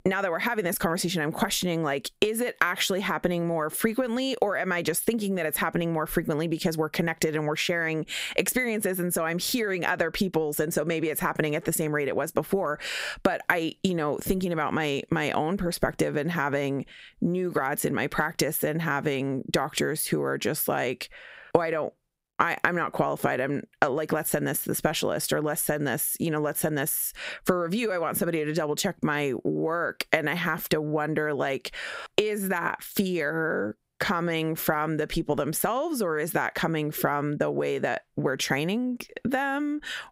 n- now that we're having this conversation i'm questioning like is it actually happening more frequently or am i just thinking that it's happening more frequently because we're connected and we're sharing experiences and so i'm hearing other people's and so maybe it's happening at the same rate it was before but i you know thinking about my my own perspective and having new grads in my practice and having doctors who are just like oh i don't I, i'm not qualified i'm like let's send this to the specialist or let's send this you know let's send this for review i want somebody to double check my work and i have to wonder like is that fear coming from the people themselves or is that coming from the way that we're training them